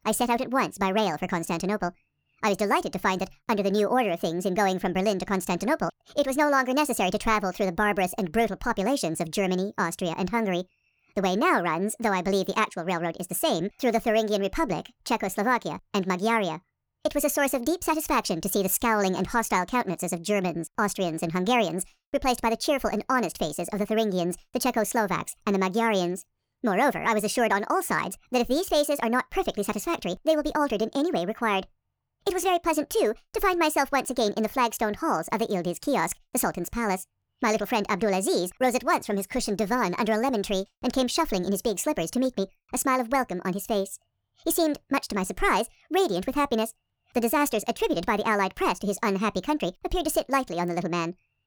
i set out at once by rail for constantinople i was delighted to find that under the new order of things in going from berlin to constantinople it was no longer necessary to travel through the barbarous and brutal populations of germany austria and hungary the way now runs though i believe the actual railroad is the same through the thuringian republic czechoslovakia and magyaria it was a source of deep satisfaction to see the scowling and hostile countenances of germans austrians and hungarians replaced by the cheerful and honest faces of the Thuringians, the Czechoslovaks, and the Magyarians. Moreover, I was assured on all sides that if these faces are not perfectly satisfactory, they will be altered in any way required. It was very pleasant too, to find myself once again in the flagstoned halls of the Ildis Kiosk, the Sultan's palace. My little friend Abdulaziz rose at once from his cushioned divan under a lemon tree, and came shuffling in his big slippers to meet me a smile of welcome on his face he seemed much to my surprise radiant with happiness the disasters attributed by the allied press to his unhappy country appeared to sit lightly on the little man